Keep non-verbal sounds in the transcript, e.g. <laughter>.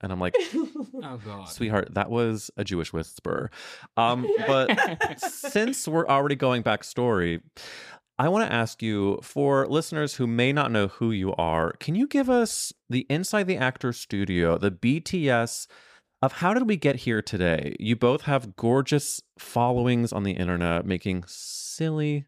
And I'm like, <laughs> oh God. "Sweetheart, that was a Jewish whisper." Um, but <laughs> since we're already going backstory. I want to ask you for listeners who may not know who you are, can you give us the inside the actor studio, the BTS of how did we get here today? You both have gorgeous followings on the internet making silly